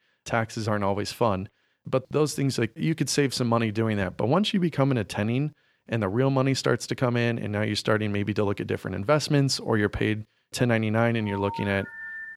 Taxes aren't always fun. But those things like you could save some money doing that. But once you become an attending and the real money starts to come in and now you're starting maybe to look at different investments or you're paid 1099 and you're looking at